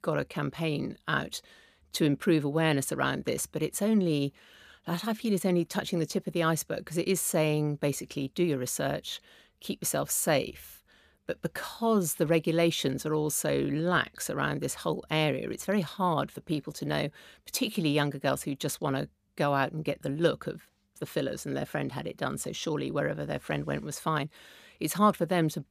got a campaign out to improve awareness around this but it's only i feel it's only touching the tip of the iceberg because it is saying basically do your research keep yourself safe but because the regulations are also lax around this whole area it's very hard for people to know particularly younger girls who just want to go out and get the look of the fillers and their friend had it done so surely wherever their friend went was fine it's hard for them to